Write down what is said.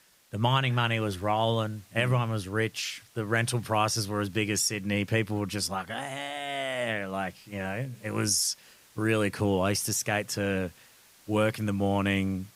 the mining money was rolling everyone mm. was rich the rental prices were as big as sydney people were just like Ahh! like you know it was really cool i used to skate to work in the morning